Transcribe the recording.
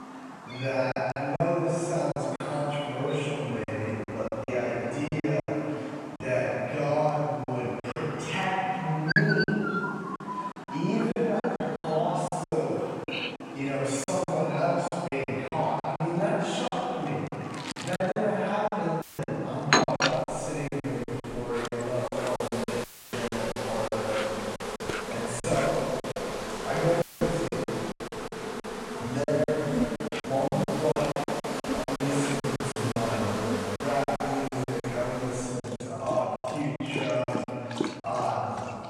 that i know this sounds controversial maybe but the idea that god would protect me even at the cost of you know someone else being caught i mean that shocked me if that didn't happen then i'm probably not sitting here before you i'm not a part of the ministry i'm a part of and so i go to new zealand i'm there i'm on the flight i'm listening to my rap music i'm listening to odd future i'm, I'm